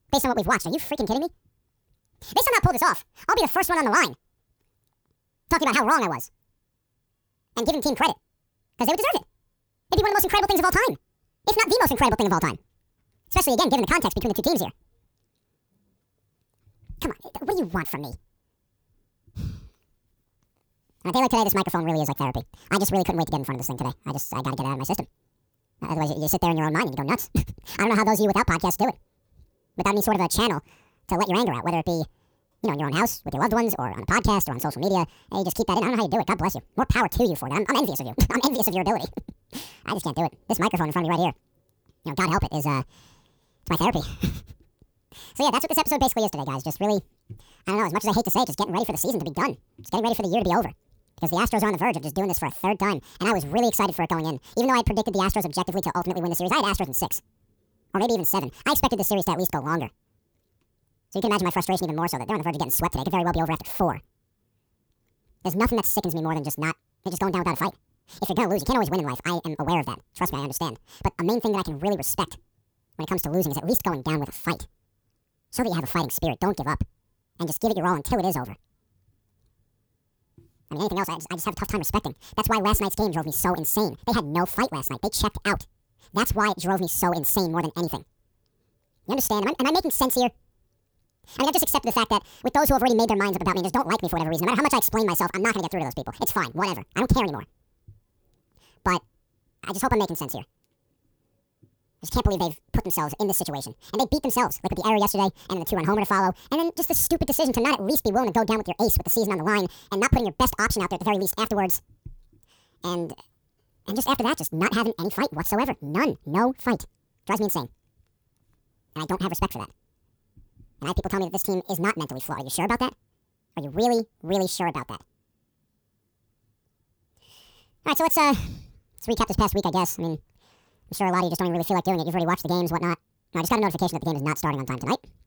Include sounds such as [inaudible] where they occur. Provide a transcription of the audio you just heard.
based on what we've watched. Are you freaking kidding me? They somehow pull this off. I'll be the first one on the line. Talking about how wrong I was and giving the team credit because they would deserve it. It'd be one of the most incredible things of all time, if not the most incredible thing of all time. Especially again, given the context between the two teams here. Come on, what do you want from me? On a day like today, this microphone really is like therapy. I just really couldn't wait to get in front of this thing today. I just I got to get it out of my system. Uh, otherwise, you, you sit there in your own mind and you go nuts. [laughs] I don't know how those of you without podcasts do it, without any sort of a channel to let your anger out, whether it be, you know, in your own house with your loved ones or on a podcast or on social media. Hey, you just keep that in. I don't know how you do it. God bless you. More power to you for that. I'm I'm envious of you. [laughs] I'm envious of your ability. [laughs] I just can't do it. This microphone in front of me right here. You know, God help it, is uh, it's my therapy. [laughs] so yeah, that's what this episode basically is today, guys. Just really I don't know, as much as I hate to say it, just getting ready for the season to be done. Just getting ready for the year to be over. Because the Astros are on the verge of just doing this for a third time, and I was really excited for it going in. Even though I had predicted the Astros objectively to ultimately win the series, I had Astros in six. Or maybe even seven. I expected this series to at least go longer. So you can imagine my frustration even more so that they're on the verge of getting swept today. It could very well be over after four. There's nothing that sickens me more than just not just going down without a fight. If you're gonna lose, you can't always win in life. I am aware of that. Trust me, I understand. But a main thing that I can really respect when it comes to losing is at least going down with a fight so that you have a fighting spirit, don't give up and just give it your all until it is over. I mean anything else I just I just have a tough time respecting. That's why last night's game drove me so insane. They had no fight last night. They checked out. That's why it drove me so insane more than anything. You understand? Am I am I making sense here? I mean, I've just accepted the fact that with those who have already made their minds up about me and just don't like me for whatever reason, no matter how much I explain myself, I'm not going to get through to those people. It's fine. Whatever. I don't care anymore. But I just hope I'm making sense here. I just can't believe they've put themselves in this situation and they beat themselves like with the error yesterday and then the two-run homer to follow and then just the stupid decision to not at least be willing to go down with your ace with the season on the line and not putting your best option out there at the very least afterwards and and just after that just not having any fight whatsoever none no fight drives me insane and i don't have respect for that and I have people tell me that this team is not mentally flawed. Are you sure about that? Are you really, really sure about that? All right. So let's uh let's recap this past week. I guess. I mean, I'm sure a lot of you just don't even really feel like doing it. You've already watched the games, whatnot. No, I just got a notification that the game is not starting on time tonight